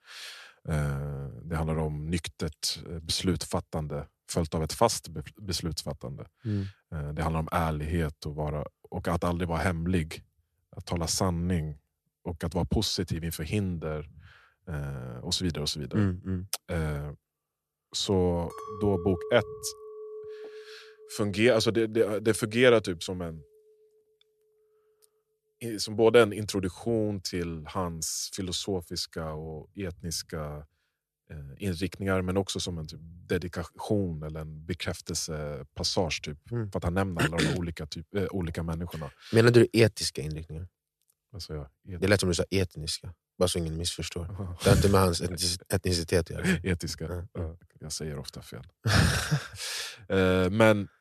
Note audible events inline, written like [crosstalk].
Eh, det handlar om nyktert beslutsfattande följt av ett fast beslutsfattande. Mm. Eh, det handlar om ärlighet och, vara, och att aldrig vara hemlig. Att tala sanning och att vara positiv inför hinder eh, och så vidare. och Så vidare mm, mm. Eh, så då bok ett fungerar alltså det, det, det fungerar typ som en... Som både en introduktion till hans filosofiska och etniska inriktningar men också som en typ dedikation eller en bekräftelsepassage. Typ, mm. För att han nämner alla de olika typ olika människorna. Menar du etiska inriktningar? Alltså, ja, et- Det låter som att du sa etniska, bara så ingen missförstår. Det är inte med hans etis- etnicitet att ja. Etiska. Mm. Jag säger ofta fel. [laughs] men,